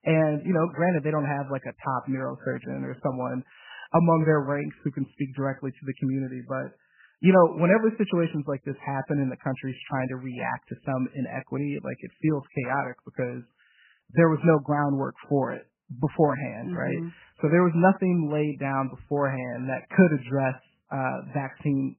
and you know granted they don't have like a top neurosurgeon or someone among their ranks who can speak directly to the community but you know whenever situations like this happen in the country's trying to react to some inequity like it feels chaotic because there was no groundwork for it Beforehand, mm-hmm. right? So there was nothing laid down beforehand that could address uh, vaccine